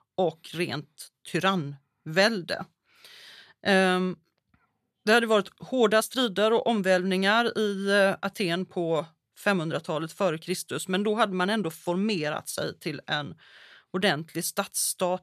och rent tyrannvälde. Det hade varit hårda strider och omvälvningar i Aten på 500-talet före Kristus, men då hade man ändå formerat sig till en ordentlig